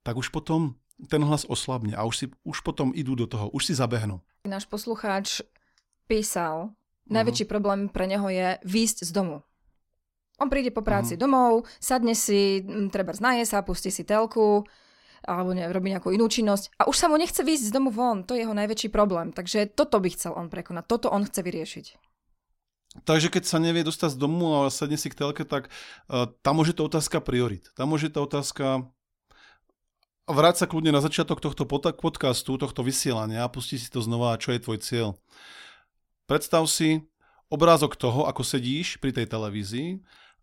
tak už potom ten hlas oslabne a už, si, už potom idú do toho, už si zabehnú. Náš poslucháč písal, Najväčší uh-huh. problém pre neho je výsť z domu. On príde po práci uh-huh. domov, sadne si, treba znaje sa, pustí si telku, alebo ne, robí nejakú inú činnosť a už sa mu nechce výsť z domu von. To je jeho najväčší problém. Takže toto by chcel on prekonať. Toto on chce vyriešiť. Takže keď sa nevie dostať z domu a sadne si k telke, tak uh, tam môže to otázka priorit. Tam môže to otázka vráť sa kľudne na začiatok tohto pod- podcastu, tohto vysielania a pustí si to znova, čo je tvoj cieľ. Predstav si obrázok toho, ako sedíš pri tej televízii